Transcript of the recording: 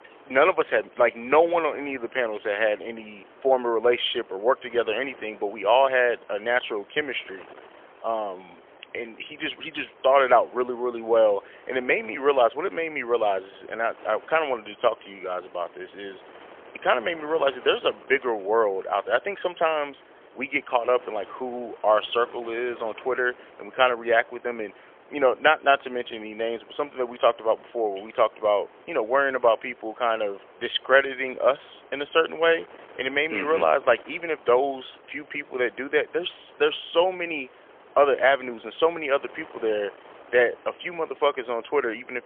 none of us had like no one on any of the panels that had any former relationship or work together or anything but we all had a natural chemistry um and he just he just thought it out really, really well. And it made me realize what it made me realize is, and I, I kind of wanted to talk to you guys about this, is it kind of made me realize that there's a bigger world out there. I think sometimes we get caught up in like who our circle is on Twitter and we kind of react with them and you know, not not to mention any names, but something that we talked about before where we talked about, you know, worrying about people kind of discrediting us in a certain way. And it made me mm-hmm. realize like even if those few people that do that, there's there's so many other avenues and so many other people there that a few motherfuckers on Twitter, even if